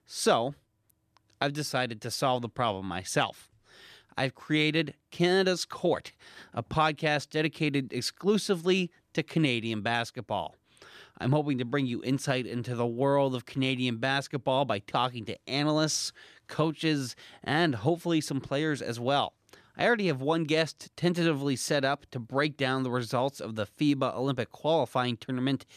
So I've decided to solve the problem myself. I've created Canada's Court, a podcast dedicated exclusively to Canadian basketball. I'm hoping to bring you insight into the world of Canadian basketball by talking to analysts, coaches, and hopefully some players as well. I already have one guest tentatively set up to break down the results of the FIBA Olympic qualifying tournament